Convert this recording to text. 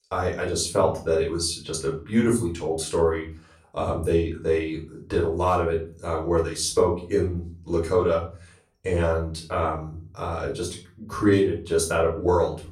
I, I just felt that it was just a beautifully told story. Um, they They did a lot of it uh, where they spoke in Lakota and um, uh, just created just that world